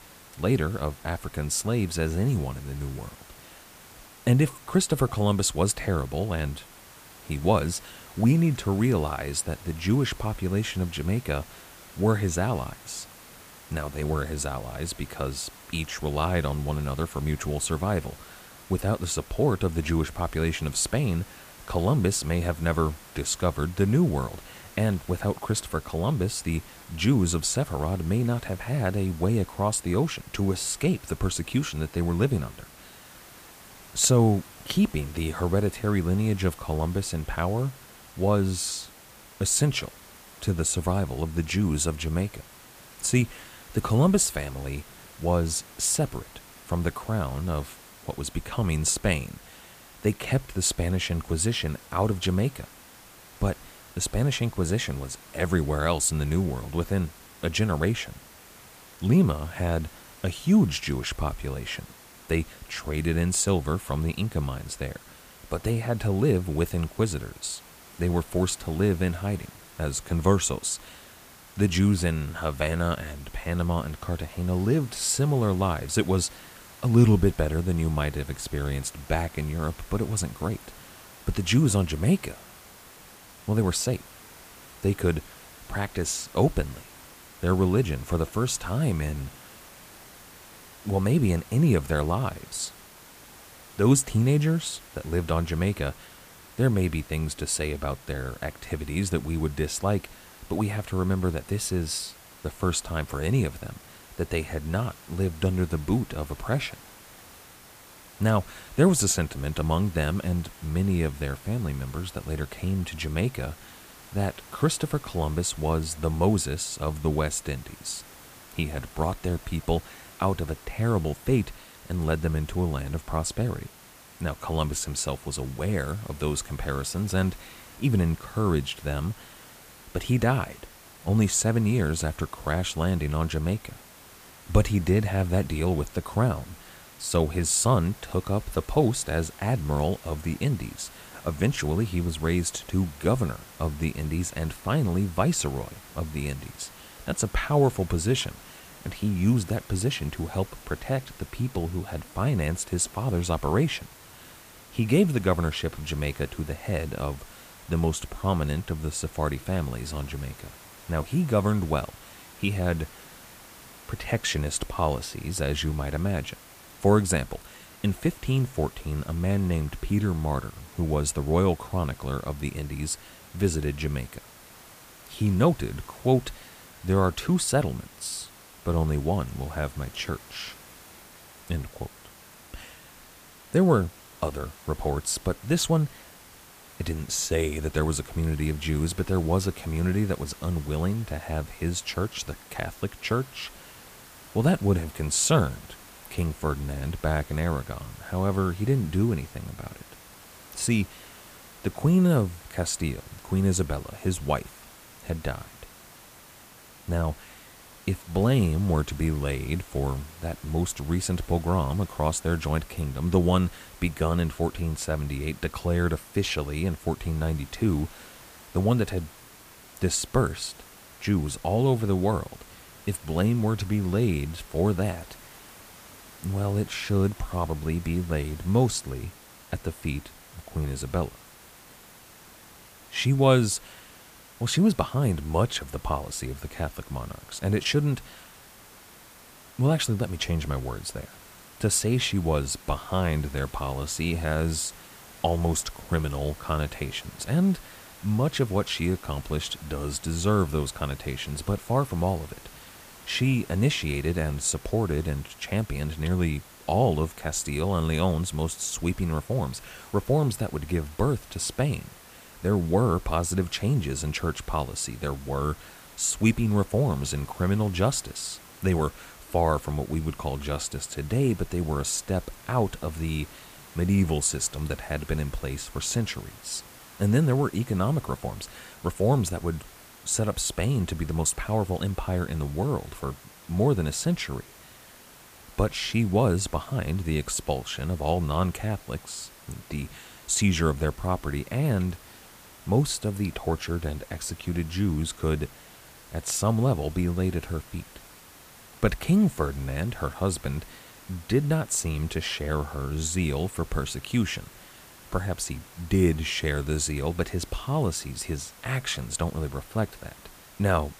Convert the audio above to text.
later of African slaves as anyone in the New World. And if Christopher Columbus was terrible, and he was, we need to realize that the Jewish population of Jamaica were his allies now they were his allies because each relied on one another for mutual survival without the support of the jewish population of spain columbus may have never discovered the new world and without christopher columbus the jews of sepharad may not have had a way across the ocean to escape the persecution that they were living under so keeping the hereditary lineage of columbus in power was essential to the survival of the jews of jamaica see the Columbus family was separate from the crown of what was becoming Spain. They kept the Spanish Inquisition out of Jamaica. But the Spanish Inquisition was everywhere else in the New World within a generation. Lima had a huge Jewish population. They traded in silver from the Inca mines there, but they had to live with inquisitors. They were forced to live in hiding as conversos. The Jews in Havana and Panama and Cartagena lived similar lives. It was a little bit better than you might have experienced back in Europe, but it wasn't great. But the Jews on Jamaica, well, they were safe. They could practice openly their religion for the first time in, well, maybe in any of their lives. Those teenagers that lived on Jamaica, there may be things to say about their activities that we would dislike. But we have to remember that this is the first time for any of them that they had not lived under the boot of oppression. Now, there was a sentiment among them and many of their family members that later came to Jamaica that Christopher Columbus was the Moses of the West Indies. He had brought their people out of a terrible fate and led them into a land of prosperity. Now, Columbus himself was aware of those comparisons and even encouraged them. But he died only seven years after Crash landing on Jamaica. But he did have that deal with the crown, so his son took up the post as Admiral of the Indies. Eventually, he was raised to Governor of the Indies and finally Viceroy of the Indies. That's a powerful position, and he used that position to help protect the people who had financed his father's operation. He gave the governorship of Jamaica to the head of. The Most prominent of the Sephardi families on Jamaica. Now he governed well. He had protectionist policies, as you might imagine. For example, in 1514, a man named Peter Martyr, who was the royal chronicler of the Indies, visited Jamaica. He noted, quote, There are two settlements, but only one will have my church. End quote. There were other reports, but this one it didn't say that there was a community of jews but there was a community that was unwilling to have his church the catholic church well that would have concerned king ferdinand back in aragon however he didn't do anything about it see the queen of castile queen isabella his wife had died now if blame were to be laid for that most recent pogrom across their joint kingdom, the one begun in 1478, declared officially in 1492, the one that had dispersed Jews all over the world, if blame were to be laid for that, well, it should probably be laid mostly at the feet of Queen Isabella. She was. Well, she was behind much of the policy of the Catholic monarchs, and it shouldn't. Well, actually, let me change my words there. To say she was behind their policy has almost criminal connotations, and much of what she accomplished does deserve those connotations, but far from all of it. She initiated and supported and championed nearly all of Castile and Leon's most sweeping reforms, reforms that would give birth to Spain. There were positive changes in church policy. There were sweeping reforms in criminal justice. They were far from what we would call justice today, but they were a step out of the medieval system that had been in place for centuries. And then there were economic reforms, reforms that would set up Spain to be the most powerful empire in the world for more than a century. But she was behind the expulsion of all non Catholics, the seizure of their property, and most of the tortured and executed Jews could, at some level, be laid at her feet. But King Ferdinand, her husband, did not seem to share her zeal for persecution. Perhaps he did share the zeal, but his policies, his actions, don't really reflect that. Now,